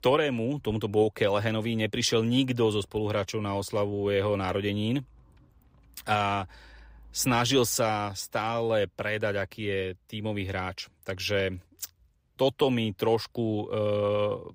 tomuto bohu Lehenovi neprišiel nikto zo spoluhráčov na oslavu jeho národenín a snažil sa stále predať aký je tímový hráč takže toto mi trošku e,